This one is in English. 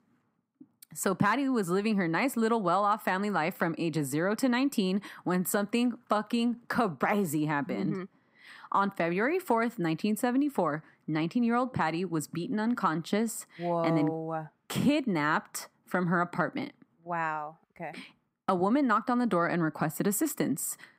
So Patty was living her nice little well-off family life from ages zero to nineteen when something fucking crazy happened. Mm-hmm. On February 4th, 1974, 19 year old Patty was beaten unconscious Whoa. and then kidnapped from her apartment. Wow. Okay. A woman knocked on the door and requested assistance.